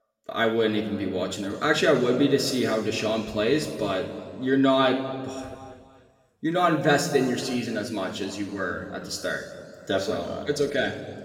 I wouldn't even be watching them. Actually, I would be to see how Deshaun plays. But you're not, you're not invested in your season as much as you were at the start definitely so, not it's okay